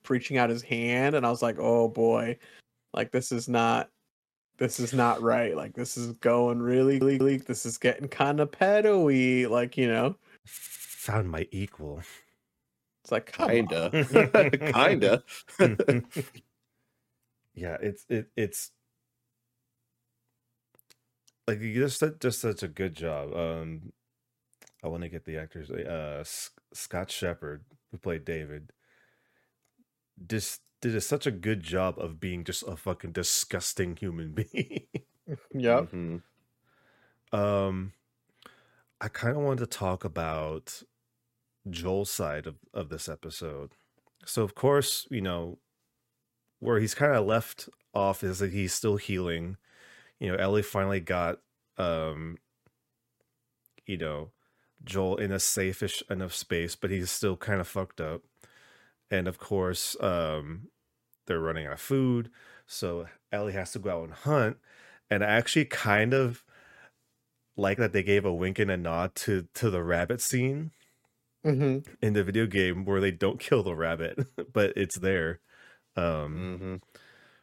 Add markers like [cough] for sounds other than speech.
preaching out his hand and i was like oh boy like this is not this is not right like this is going really this is getting kind of pedo like you know found my equal it's like kind of kind of yeah it's it it's like you just said just such a good job um I want to get the actors. Uh, S- Scott Shepard, who played David, dis- did such a good job of being just a fucking disgusting human being. [laughs] yeah. Mm-hmm. Um, I kind of wanted to talk about Joel's side of, of this episode. So, of course, you know, where he's kind of left off is that like he's still healing. You know, Ellie finally got, um, you know, Joel in a safeish enough space, but he's still kind of fucked up, and of course, um, they're running out of food, so Ellie has to go out and hunt. And I actually kind of like that they gave a wink and a nod to to the rabbit scene mm-hmm. in the video game where they don't kill the rabbit, but it's there. Um, mm-hmm.